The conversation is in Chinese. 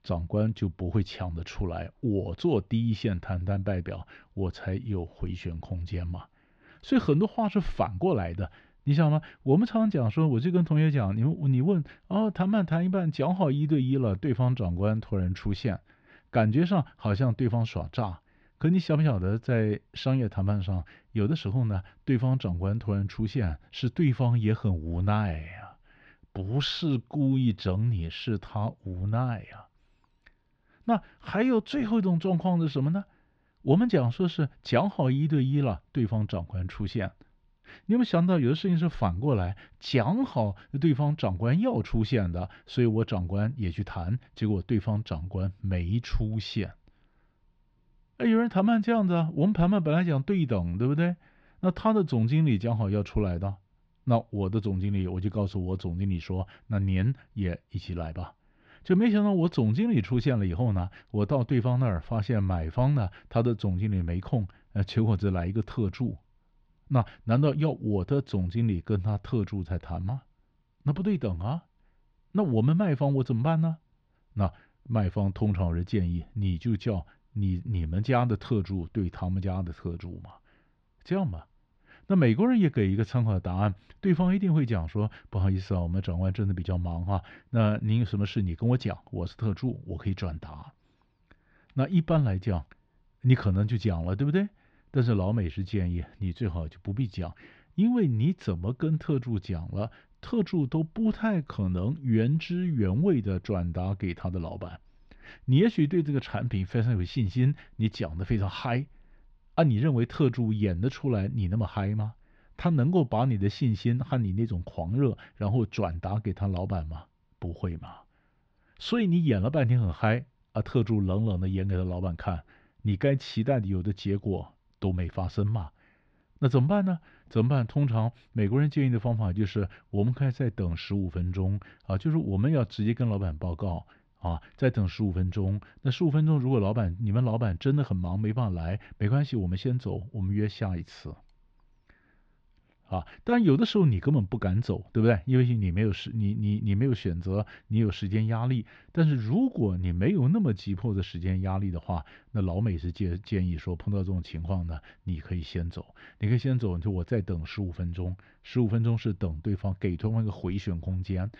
长官就不会抢得出来，我做第一线谈单代表，我才有回旋空间嘛。所以很多话是反过来的。你想吗？我们常,常讲说，我就跟同学讲，你们你问哦，谈判谈一半，讲好一对一了，对方长官突然出现，感觉上好像对方耍诈。可你晓不晓得，在商业谈判上，有的时候呢，对方长官突然出现，是对方也很无奈呀、啊，不是故意整你，是他无奈呀、啊。那还有最后一种状况是什么呢？我们讲说是讲好一对一了，对方长官出现。你有,没有想到有的事情是反过来讲，好，对方长官要出现的，所以我长官也去谈，结果对方长官没出现。哎，有人谈判这样子，我们谈判本来讲对等，对不对？那他的总经理讲好要出来的，那我的总经理我就告诉我总经理说，那您也一起来吧。就没想到我总经理出现了以后呢，我到对方那儿发现买方呢他的总经理没空，哎、呃，结果这来一个特助。那难道要我的总经理跟他特助再谈吗？那不对等啊！那我们卖方我怎么办呢？那卖方通常有人建议，你就叫你你们家的特助对他们家的特助嘛，这样吧。那美国人也给一个参考的答案，对方一定会讲说：“不好意思啊，我们长官真的比较忙哈、啊。那您有什么事，你跟我讲，我是特助，我可以转达。”那一般来讲，你可能就讲了，对不对？但是老美是建议你最好就不必讲，因为你怎么跟特助讲了，特助都不太可能原汁原味的转达给他的老板。你也许对这个产品非常有信心，你讲的非常嗨，啊，你认为特助演得出来你那么嗨吗？他能够把你的信心和你那种狂热，然后转达给他老板吗？不会吗？所以你演了半天很嗨啊，特助冷冷的演给他老板看，你该期待的有的结果。都没发生嘛，那怎么办呢？怎么办？通常美国人建议的方法就是，我们可以再等十五分钟啊，就是我们要直接跟老板报告啊，再等十五分钟。那十五分钟，如果老板你们老板真的很忙，没办法来，没关系，我们先走，我们约下一次。啊，但有的时候你根本不敢走，对不对？因为你没有时，你你你,你没有选择，你有时间压力。但是如果你没有那么急迫的时间压力的话，那老美是建建议说，碰到这种情况呢，你可以先走，你可以先走。就我再等十五分钟，十五分钟是等对方给他方一个回旋空间